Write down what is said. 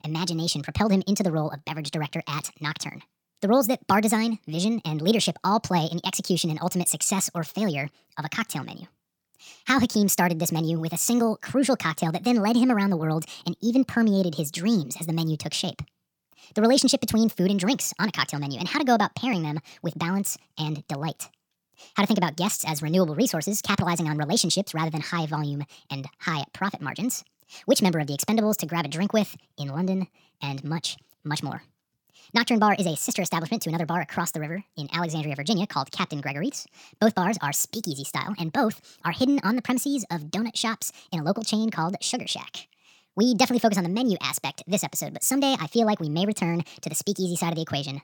imagination propelled him into the role of beverage director at Nocturne. The roles that bar design, vision, and leadership all play in the execution and ultimate success or failure of a cocktail menu. How Hakim started this menu with a single crucial cocktail that then led him around the world and even permeated his dreams as the menu took shape. The relationship between food and drinks on a cocktail menu and how to go about pairing them with balance and delight. How to think about guests as renewable resources, capitalizing on relationships rather than high volume and high profit margins which member of the expendables to grab a drink with in london and much much more nocturne bar is a sister establishment to another bar across the river in alexandria virginia called captain gregory's both bars are speakeasy style and both are hidden on the premises of donut shops in a local chain called sugar shack we definitely focus on the menu aspect this episode, but someday I feel like we may return to the speakeasy side of the equation,